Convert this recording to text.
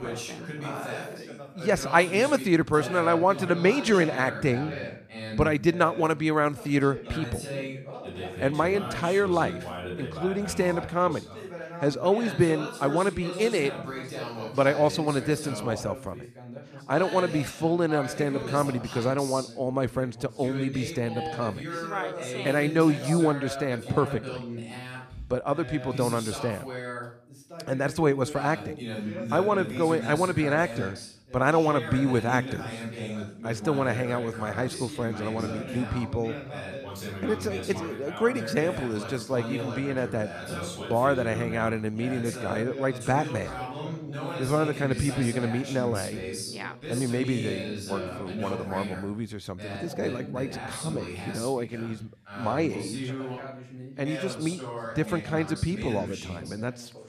person. Uh, yes, I am a theater person, and I wanted a major in acting, but I did not want to be around theater people. And my entire life, including stand up comedy, has always been I want to be in it, but I also want to distance myself from it. I don't want to be full in on stand up comedy because I don't want all my friends to only be stand up comics. Right, same. And I know you understand perfectly, but other people don't understand and that's the way it was for acting. I want to go in, I want to be an actor, but I don't want to be with actors. I still want to hang out with my high school friends and I want to meet new people. And it's a it's a great example is just like even being at that bar that I hang out in and meeting this guy that writes Batman. There's one of the kind of people you're going to meet in LA. Yeah. I mean maybe they work for one of the Marvel movies or something, but this guy like writes a comic, you know? Like and he's my age. And you just meet Different kinds of people all the time, and that's